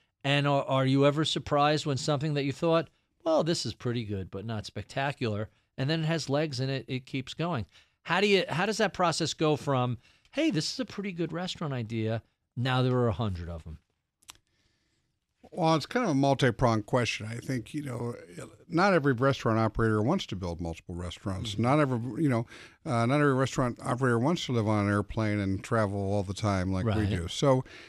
And are, are you ever surprised when something that you thought, well, this is pretty good, but not spectacular, and then it has legs and it it keeps going. How do you? How does that process go from, hey, this is a pretty good restaurant idea? Now there are a hundred of them. Well, it's kind of a multi-pronged question. I think you know, not every restaurant operator wants to build multiple restaurants. Mm-hmm. Not every you know, uh, not every restaurant operator wants to live on an airplane and travel all the time like right. we do. So.